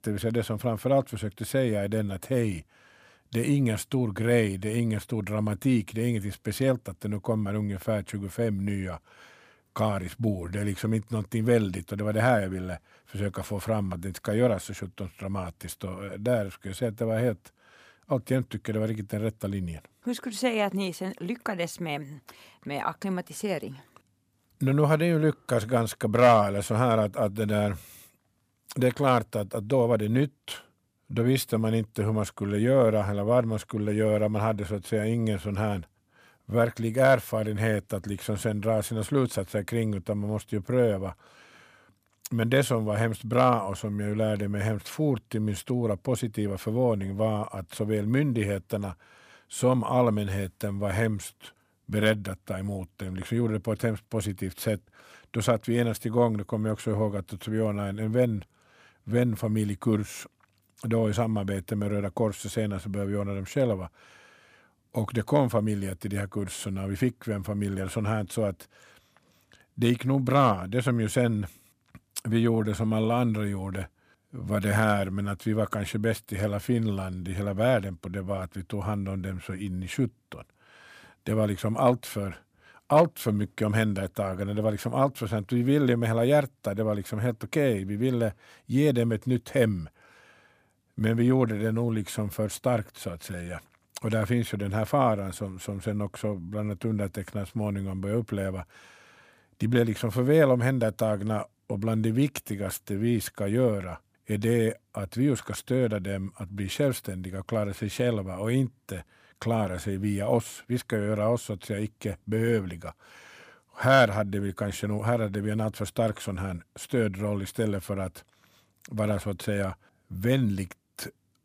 Det, det som framförallt försökte säga är den att hej, det är ingen stor grej, det är ingen stor dramatik. Det är ingenting speciellt att det nu kommer ungefär 25 nya Karisbor. Det är liksom inte någonting väldigt. Och det var det här jag ville försöka få fram. Att det inte ska göras så sjutton dramatiskt. där skulle jag säga att det var helt... jag inte tycker det var riktigt den rätta linjen. Hur skulle du säga att ni sen lyckades med, med akklimatisering? Nu, nu har det ju lyckats ganska bra. Eller så här att, att det där det är klart att, att då var det nytt. Då visste man inte hur man skulle göra eller vad man skulle göra. Man hade så att säga, ingen sån här verklig erfarenhet att liksom sen dra sina slutsatser kring, utan man måste ju pröva. Men det som var hemskt bra och som jag lärde mig hemskt fort till min stora positiva förvåning var att såväl myndigheterna som allmänheten var hemskt beredda att ta emot dem, liksom gjorde det på ett hemskt positivt sätt. Då satt vi enast igång. Då kommer jag också ihåg att vi en, en vän vän då i samarbete med Röda Korset. så började vi ordna dem själva. Och det kom familjer till de här kurserna. Vi fick vänfamiljer. Det gick nog bra. Det som vi sen vi gjorde som alla andra gjorde var det här. Men att vi var kanske bäst i hela Finland, i hela världen på det var att vi tog hand om dem så in i 17. Det var liksom allt för allt för mycket om Det var liksom allt sant. Vi ville med hela hjärtat, det var liksom helt okej. Okay. Vi ville ge dem ett nytt hem. Men vi gjorde det nog liksom för starkt, så att säga. Och där finns ju den här faran som, som sen också bland undertecknad småningom börjar uppleva. De blev liksom för väl omhändertagna. Och bland det viktigaste vi ska göra är det att vi ska stödja dem att bli självständiga och klara sig själva. och inte klara sig via oss. Vi ska göra oss så, jag, icke behövliga. Här hade vi kanske nog, här hade vi en alltför stark sån här stödroll istället för att vara så att säga vänligt